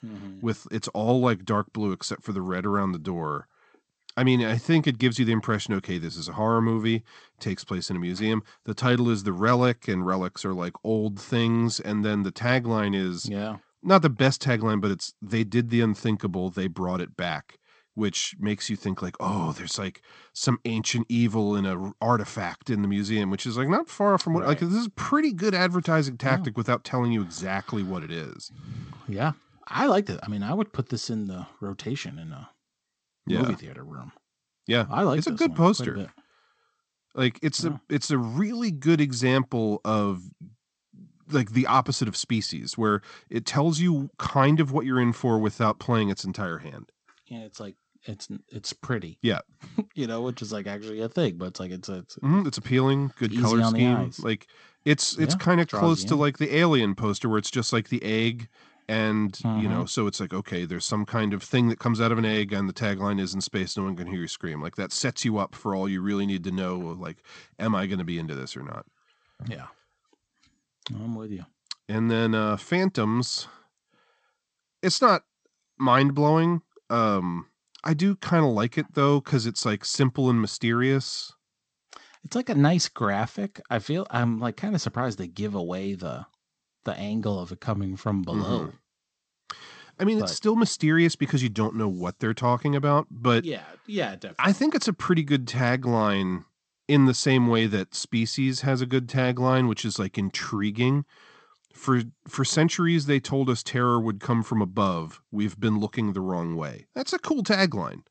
With it's all like dark blue except for the red around the door. I mean, I think it gives you the impression, okay, this is a horror movie, takes place in a museum. The title is The Relic, and relics are like old things, and then the tagline is, "Yeah, not the best tagline, but it's, they did the unthinkable, they brought it back, which makes you think like, oh, there's like some ancient evil in an artifact in the museum, which is like not far from what, right. like this is a pretty good advertising tactic yeah. without telling you exactly what it is. Yeah. I like it. I mean, I would put this in the rotation in a- Movie theater room, yeah, I like it's a good poster. Like it's a it's a really good example of like the opposite of species, where it tells you kind of what you're in for without playing its entire hand. Yeah, it's like it's it's pretty. Yeah, you know, which is like actually a thing, but it's like it's it's Mm -hmm. it's appealing, good color scheme. Like it's it's kind of close to like the alien poster, where it's just like the egg and uh-huh. you know so it's like okay there's some kind of thing that comes out of an egg and the tagline is in space no one can hear you scream like that sets you up for all you really need to know like am i going to be into this or not yeah i'm with you and then uh phantoms it's not mind blowing um i do kind of like it though because it's like simple and mysterious it's like a nice graphic i feel i'm like kind of surprised they give away the the angle of it coming from below mm-hmm. I mean, but, it's still mysterious because you don't know what they're talking about, but yeah, yeah, definitely. I think it's a pretty good tagline in the same way that species has a good tagline, which is like intriguing for for centuries, they told us terror would come from above. We've been looking the wrong way. That's a cool tagline